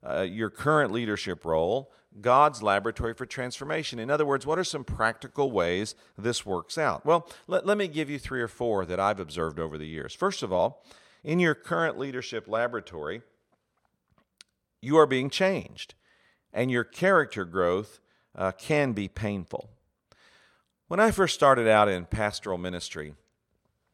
uh, your current leadership role, God's laboratory for transformation? In other words, what are some practical ways this works out? Well, let, let me give you three or four that I've observed over the years. First of all, in your current leadership laboratory, you are being changed. And your character growth uh, can be painful. When I first started out in pastoral ministry,